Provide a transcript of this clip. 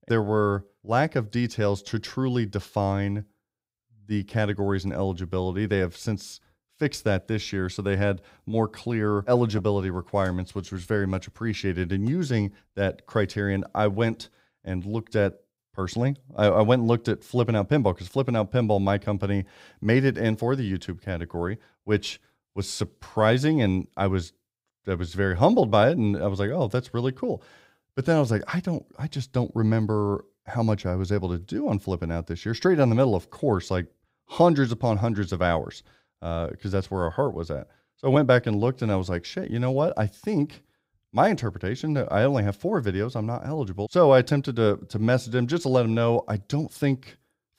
There were lack of details to truly define the categories and eligibility. They have since Fixed that this year, so they had more clear eligibility requirements, which was very much appreciated. And using that criterion, I went and looked at personally. I, I went and looked at Flipping Out Pinball because Flipping Out Pinball, my company, made it in for the YouTube category, which was surprising, and I was I was very humbled by it. And I was like, "Oh, that's really cool." But then I was like, "I don't, I just don't remember how much I was able to do on Flipping Out this year." Straight down the middle, of course, like hundreds upon hundreds of hours. Because uh, that's where our heart was at. So I went back and looked, and I was like, "Shit, you know what? I think my interpretation. I only have four videos. I'm not eligible. So I attempted to to message them just to let them know. I don't think